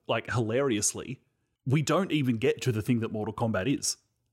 like, hilariously, we don't even get to the thing that Mortal Kombat is.